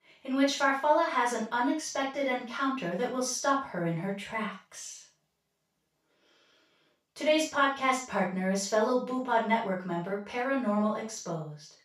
in which Farfalla has an unexpected encounter that will stop her in her tracks. Today's podcast partner is fellow BUPOD Network member Paranormal Exposed.